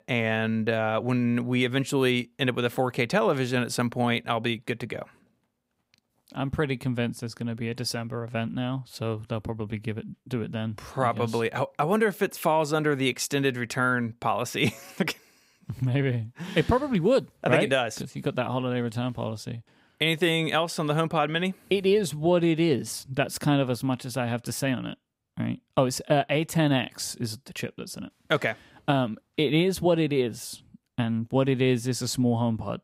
And uh when we eventually end up with a 4K television at some point, I'll be good to go. I'm pretty convinced there's going to be a December event now, so they'll probably give it do it then. Probably. I, I wonder if it falls under the extended return policy. maybe it probably would. I right? think it does. If You have got that holiday return policy. Anything else on the HomePod Mini? It is what it is. That's kind of as much as I have to say on it. Right? Oh, it's A ten X is the chip that's in it. Okay. Um, it is what it is, and what it is is a small HomePod,